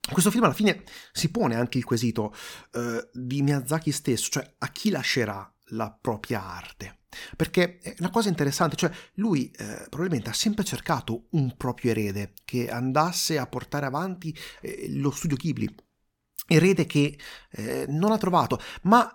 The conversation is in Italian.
Questo film alla fine si pone anche il quesito eh, di Miyazaki stesso, cioè a chi lascerà la propria arte? Perché è una cosa interessante, cioè lui eh, probabilmente ha sempre cercato un proprio erede che andasse a portare avanti eh, lo Studio Ghibli. In rete che eh, non ha trovato, ma